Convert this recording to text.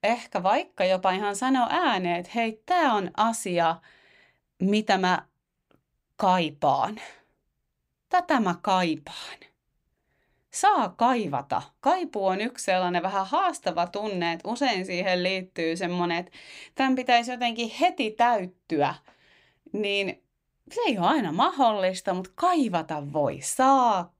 ehkä vaikka jopa ihan sano ääneen, että hei, tämä on asia, mitä mä kaipaan. Tätä mä kaipaan saa kaivata. Kaipuu on yksi sellainen vähän haastava tunne, että usein siihen liittyy semmoinen, että tämän pitäisi jotenkin heti täyttyä, niin se ei ole aina mahdollista, mutta kaivata voi. Saa